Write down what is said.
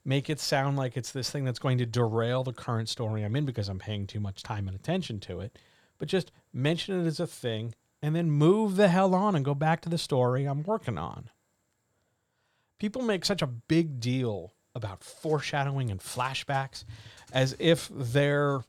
make it sound like it's this thing that's going to derail the current story i'm in because i'm paying too much time and attention to it but just mention it as a thing and then move the hell on and go back to the story i'm working on people make such a big deal about foreshadowing and flashbacks as if they're